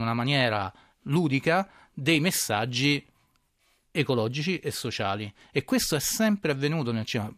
una maniera ludica dei messaggi. Ecologici e sociali, e questo è sempre avvenuto nel cinema.